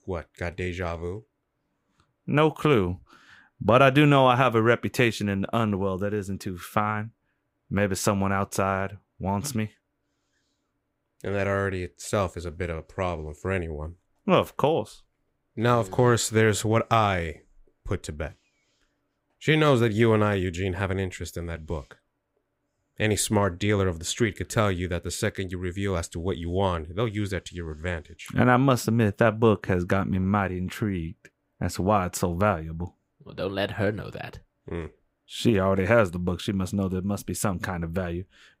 what, got deja vu? No clue, but I do know I have a reputation in the underworld that isn't too fine. Maybe someone outside wants me. And that already itself is a bit of a problem for anyone. Well, of course. Now, of course, there's what I put to bet. She knows that you and I, Eugene, have an interest in that book. Any smart dealer of the street could tell you that the second you reveal as to what you want, they'll use that to your advantage. And I must admit, that book has got me mighty intrigued. That's why it's so valuable. Well, don't let her know that. Mm. She already has the book. She must know there must be some kind of value,